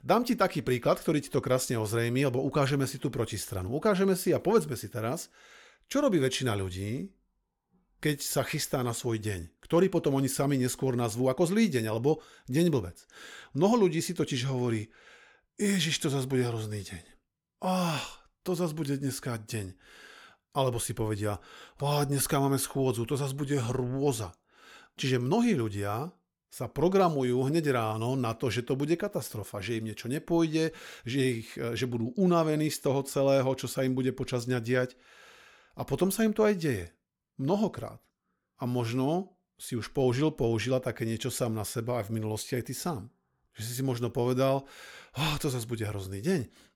Dám ti taký príklad, ktorý ti to krásne ozrejmi, alebo ukážeme si tú protistranu. Ukážeme si a povedzme si teraz, čo robí väčšina ľudí, keď sa chystá na svoj deň, ktorý potom oni sami neskôr nazvú ako zlý deň alebo deň blbec. Mnoho ľudí si totiž hovorí, Ježiš, to zase bude hrozný deň. Ach, oh, to zase bude dneska deň. Alebo si povedia, oh, dneska máme schôdzu, to zase bude hrôza. Čiže mnohí ľudia sa programujú hneď ráno na to, že to bude katastrofa, že im niečo nepôjde, že, ich, že budú unavení z toho celého, čo sa im bude počas dňa diať. A potom sa im to aj deje mnohokrát. A možno si už použil, použila také niečo sám na seba aj v minulosti aj ty sám. Že si si možno povedal, že oh, to zase bude hrozný deň.